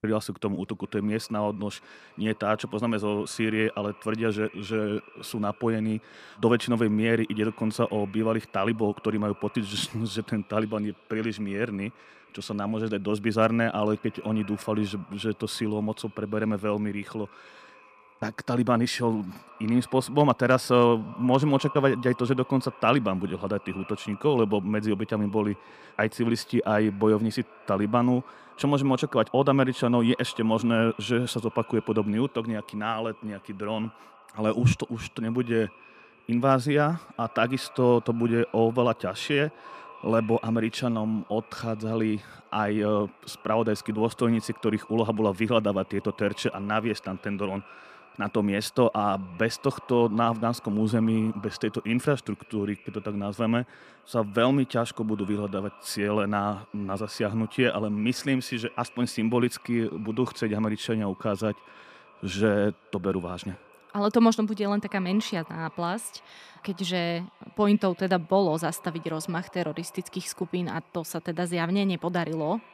k tomu útoku. To je miestná odnož, nie tá, čo poznáme zo Sýrie, ale tvrdia, že, že, sú napojení do väčšinovej miery. Ide dokonca o bývalých talibov, ktorí majú pocit, že, ten taliban je príliš mierny, čo sa nám môže zdať dosť bizarné, ale keď oni dúfali, že, že to silou mocou prebereme veľmi rýchlo, tak Taliban išiel iným spôsobom a teraz uh, môžeme očakávať aj to, že dokonca Taliban bude hľadať tých útočníkov, lebo medzi obeťami boli aj civilisti, aj bojovníci Talibanu. Čo môžeme očakávať od Američanov? Je ešte možné, že sa zopakuje podobný útok, nejaký nálet, nejaký dron, ale už to, už to nebude invázia a takisto to bude oveľa ťažšie, lebo Američanom odchádzali aj spravodajskí dôstojníci, ktorých úloha bola vyhľadávať tieto terče a naviesť tam ten dron na to miesto a bez tohto na afgánskom území, bez tejto infraštruktúry, keď to tak nazveme, sa veľmi ťažko budú vyhľadávať cieľe na, na zasiahnutie, ale myslím si, že aspoň symbolicky budú chcieť Američania ukázať, že to berú vážne. Ale to možno bude len taká menšia náplasť, keďže pointou teda bolo zastaviť rozmach teroristických skupín a to sa teda zjavne nepodarilo,